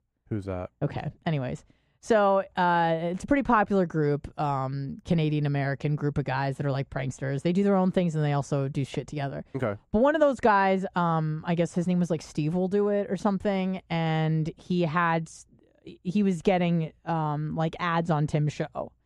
Who's that? Okay. Anyways. So, uh it's a pretty popular group, um Canadian American group of guys that are like pranksters. They do their own things and they also do shit together. Okay. But one of those guys um I guess his name was like Steve will do it or something and he had he was getting um, like ads on Tim's show.